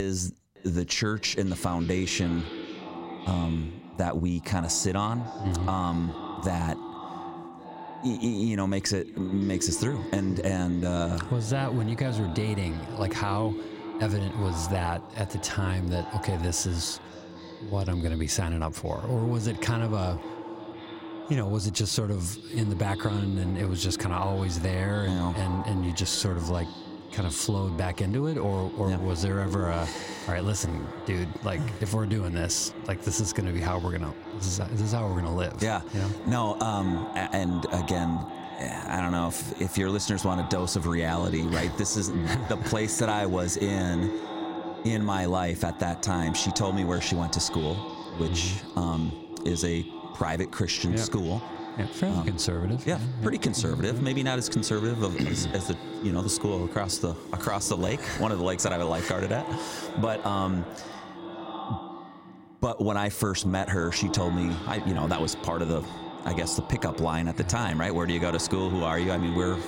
the church and the foundation um, that we kind of sit on mm-hmm. um, that y- y- you know makes it makes us through and and uh, was that when you guys were dating like how evident was that at the time that okay this is what i'm going to be signing up for or was it kind of a you know was it just sort of in the background and it was just kind of always there and, you know. and and you just sort of like kind of flowed back into it or or yeah. was there ever a all right listen dude like if we're doing this like this is gonna be how we're gonna this is, this is how we're gonna live yeah you know? no um, and again i don't know if, if your listeners want a dose of reality right this is the place that i was in in my life at that time she told me where she went to school which mm-hmm. um, is a private christian yeah. school yeah, fairly um, conservative. Yeah, yeah pretty yeah. conservative. Yeah. Maybe not as conservative of as, as the you know the school across the across the lake. one of the lakes that I was lifeguarded at, but um, but when I first met her, she told me I you know that was part of the I guess the pickup line at the yeah. time, right? Where do you go to school? Who are you? I mean, we're